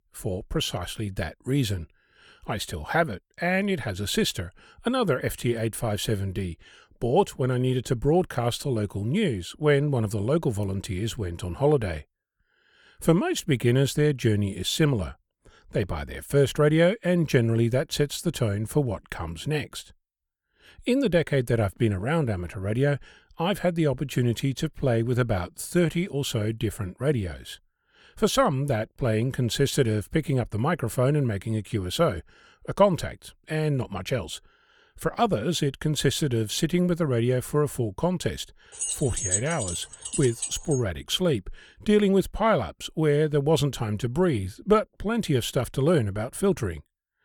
for precisely that reason. I still have it, and it has a sister, another FT-857D, bought when I needed to broadcast the local news, when one of the local volunteers went on holiday. For most beginners, their journey is similar. They buy their first radio, and generally that sets the tone for what comes next. In the decade that I've been around amateur radio, I've had the opportunity to play with about 30 or so different radios. For some, that playing consisted of picking up the microphone and making a QSO, a contact, and not much else. For others, it consisted of sitting with the radio for a full contest, 48 hours, with sporadic sleep, dealing with pile-ups where there wasn't time to breathe, but plenty of stuff to learn about filtering.